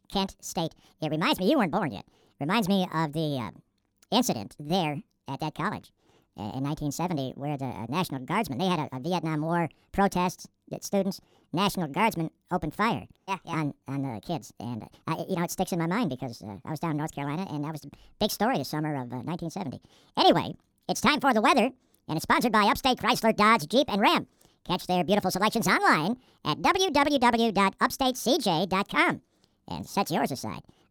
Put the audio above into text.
Kent State, it reminds me you weren't born yet reminds me of the uh, incident there at that college in 1970, where the uh, National Guardsmen, they had a, a Vietnam War protests that students, national Guardsmen opened fire. Yeah, yeah. on on the kids. And uh, I, it, you know, it sticks in my mind because uh, I was down in North Carolina, and that was the big story this summer of uh, 1970. Anyway, it's time for the weather and it's sponsored by Upstate Chrysler Dodge Jeep and Ram. Catch their beautiful selections online at www.upstatecj.com and set yours aside